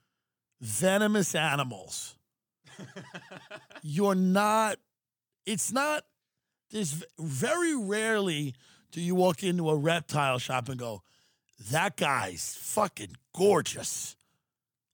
venomous animals, you're not it's not there's very rarely do you walk into a reptile shop and go, That guy's fucking gorgeous.